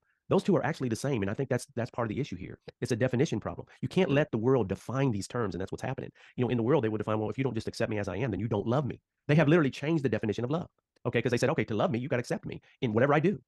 those two are actually the same and i think that's that's part of the issue here it's a definition problem you can't let the world define these terms and that's what's happening you know in the world they will define well if you don't just accept me as i am then you don't love me they have literally changed the definition of love Okay, because they said, okay, to love me, you got to accept me in whatever I do.